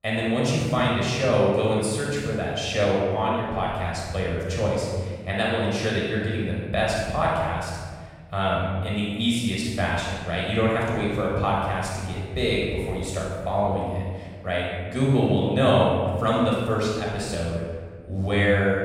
And then once you find a show, go and search for that show on your podcast player of choice. And that will ensure that you're getting the best podcast um, in the easiest fashion, right? You don't have to wait for a podcast to get big before you start following it, right? Google will know from the first episode where